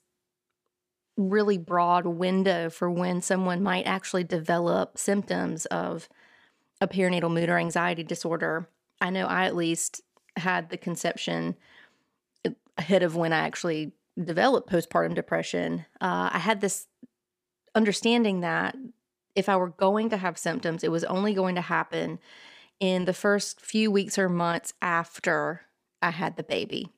really broad window for when someone might actually develop symptoms of a perinatal mood or anxiety disorder. I know I at least had the conception ahead of when I actually developed postpartum depression. Uh, I had this understanding that. If I were going to have symptoms, it was only going to happen in the first few weeks or months after I had the baby